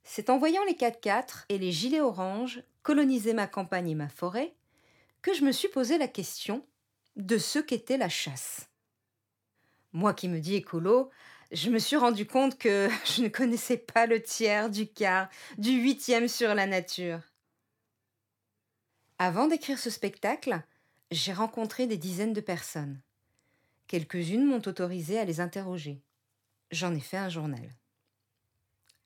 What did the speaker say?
C'est en voyant les 4x4 et les gilets oranges coloniser ma campagne et ma forêt, que je me suis posé la question de ce qu'était la chasse. Moi qui me dis écolo, je me suis rendu compte que je ne connaissais pas le tiers du quart, du huitième sur la nature. Avant d'écrire ce spectacle, j'ai rencontré des dizaines de personnes. Quelques-unes m'ont autorisé à les interroger. J'en ai fait un journal.